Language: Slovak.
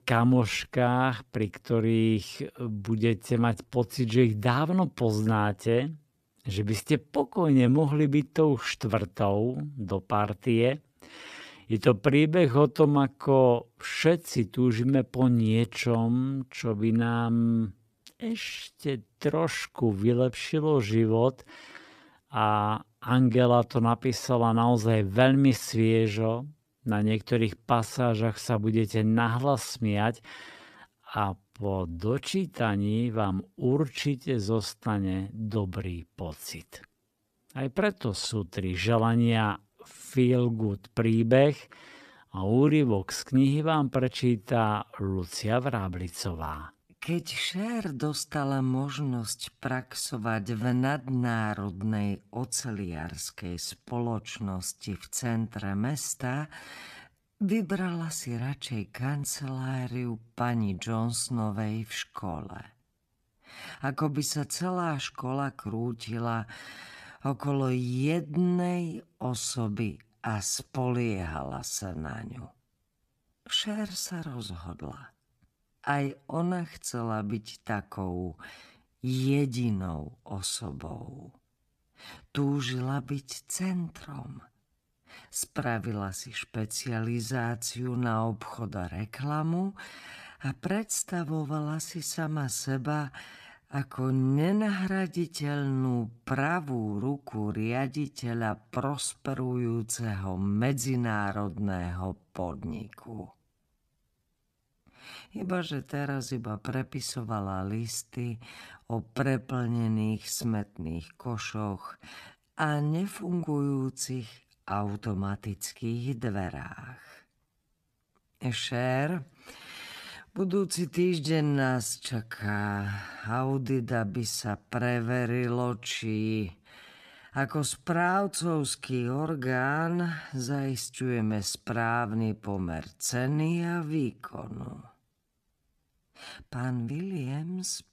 kamoškách, pri ktorých budete mať pocit, že ich dávno poznáte že by ste pokojne mohli byť tou štvrtou do partie. Je to príbeh o tom, ako všetci túžime po niečom, čo by nám ešte trošku vylepšilo život. A Angela to napísala naozaj veľmi sviežo. Na niektorých pasážach sa budete nahlas smiať a po dočítaní vám určite zostane dobrý pocit. Aj preto sú tri želania. Feel good príbeh a úryvok z knihy vám prečíta Lucia Vrábricová. Keď Šer dostala možnosť praxovať v nadnárodnej oceliarskej spoločnosti v centre mesta, vybrala si radšej kanceláriu pani Johnsonovej v škole. Ako by sa celá škola krútila okolo jednej osoby a spoliehala sa na ňu. Šer sa rozhodla. Aj ona chcela byť takou jedinou osobou. Túžila byť centrom. Spravila si špecializáciu na obchod a reklamu a predstavovala si sama seba ako nenahraditeľnú pravú ruku riaditeľa prosperujúceho medzinárodného podniku. Ibaže teraz iba prepisovala listy o preplnených smetných košoch a nefungujúcich automatických dverách. Ešer, budúci týždeň nás čaká audit, aby sa preverilo, či... Ako správcovský orgán zaistujeme správny pomer ceny a výkonu. Pán Williams